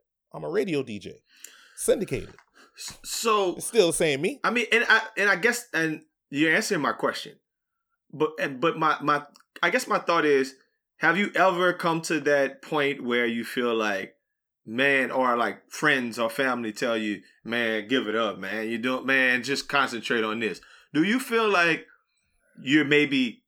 i'm a radio dj syndicated so, still saying me, I mean, and I and I guess, and you're answering my question, but but my my I guess my thought is, have you ever come to that point where you feel like, man, or like friends or family tell you, man, give it up, man, you don't, man, just concentrate on this? Do you feel like you're maybe